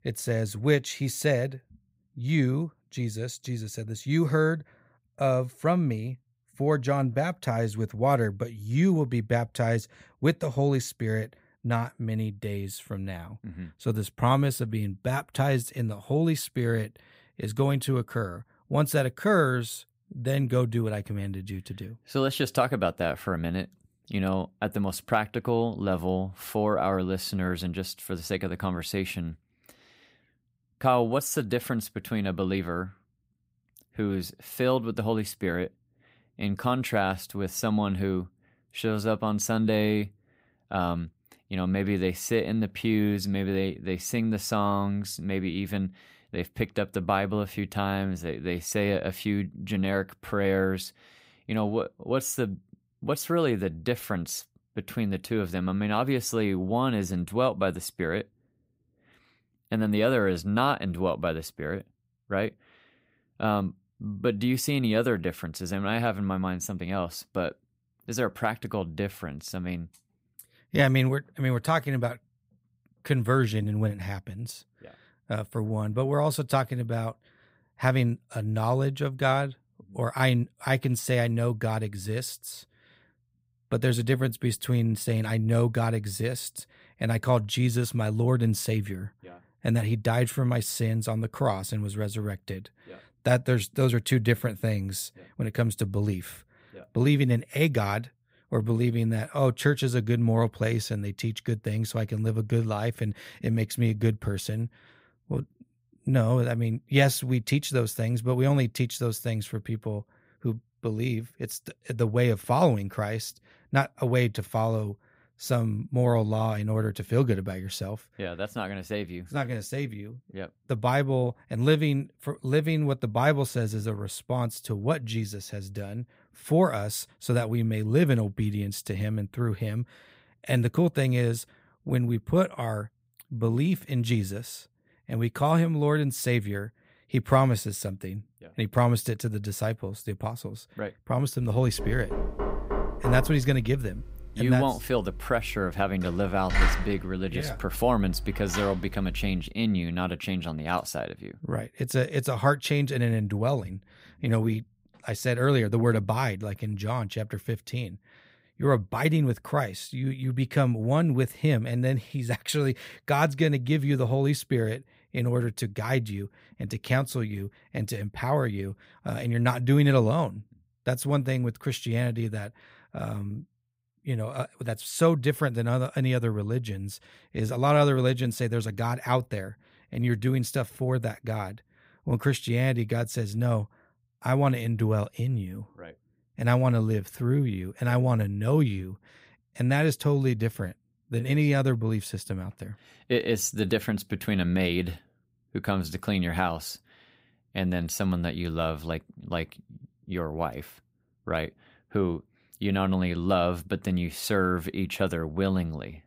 It says, which he said, you, Jesus, Jesus said this, you heard of from me for John baptized with water, but you will be baptized with the Holy Spirit not many days from now. Mm-hmm. So, this promise of being baptized in the Holy Spirit is going to occur. Once that occurs, then go do what I commanded you to do. So, let's just talk about that for a minute. You know, at the most practical level for our listeners and just for the sake of the conversation, Kyle, what's the difference between a believer who is filled with the Holy Spirit in contrast with someone who shows up on Sunday, um, you know, maybe they sit in the pews, maybe they, they sing the songs, maybe even they've picked up the Bible a few times, they, they say a, a few generic prayers, you know, what, what's, the, what's really the difference between the two of them? I mean, obviously, one is indwelt by the Spirit and then the other is not indwelt by the spirit, right? Um, but do you see any other differences? I mean, I have in my mind something else, but is there a practical difference? I mean, yeah, I mean, we're I mean, we're talking about conversion and when it happens. Yeah. Uh, for one, but we're also talking about having a knowledge of God or I I can say I know God exists. But there's a difference between saying I know God exists and I call Jesus my lord and savior. Yeah and that he died for my sins on the cross and was resurrected. Yeah. That there's those are two different things yeah. when it comes to belief. Yeah. Believing in a God or believing that oh church is a good moral place and they teach good things so I can live a good life and it makes me a good person. Well no, I mean, yes, we teach those things, but we only teach those things for people who believe it's the, the way of following Christ, not a way to follow some moral law in order to feel good about yourself. Yeah, that's not going to save you. It's not going to save you. Yep. The Bible and living for living what the Bible says is a response to what Jesus has done for us so that we may live in obedience to him and through him. And the cool thing is when we put our belief in Jesus and we call him Lord and Savior, he promises something. Yeah. And he promised it to the disciples, the apostles. Right. He promised them the Holy Spirit. And that's what he's going to give them. And you won't feel the pressure of having to live out this big religious yeah. performance because there will become a change in you, not a change on the outside of you. Right. It's a, it's a heart change and an indwelling. You know, we, I said earlier the word abide, like in John chapter 15. You're abiding with Christ. You, you become one with him. And then he's actually, God's going to give you the Holy Spirit in order to guide you and to counsel you and to empower you. Uh, and you're not doing it alone. That's one thing with Christianity that, um, you know uh, that's so different than other, any other religions. Is a lot of other religions say there's a God out there, and you're doing stuff for that God. Well, in Christianity, God says no. I want to indwell in you, Right. and I want to live through you, and I want to know you, and that is totally different than any other belief system out there. It's the difference between a maid who comes to clean your house, and then someone that you love, like like your wife, right? Who you not only love, but then you serve each other willingly,